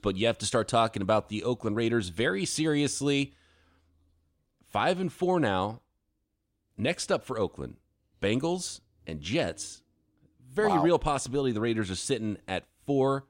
But you have to start talking about the Oakland Raiders very seriously. Five and four now. Next up for Oakland, Bengals and Jets. Very wow. real possibility the Raiders are sitting at four